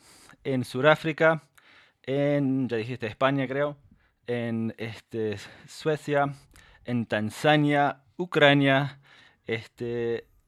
en Sudáfrica, en ya dijiste España creo, en este Suecia, en Tanzania, Ucrania, este